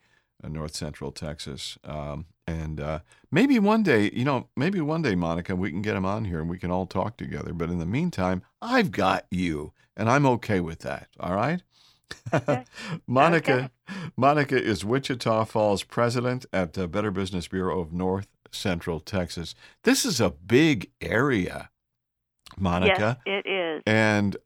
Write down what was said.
North Central Texas. Um, and uh, maybe one day, you know, maybe one day, Monica, we can get him on here, and we can all talk together. But in the meantime, I've got you, and I'm okay with that. All right, okay. Monica. Okay. Monica is Wichita Falls president at the Better Business Bureau of North Central Texas. This is a big area, Monica. Yes, it is. And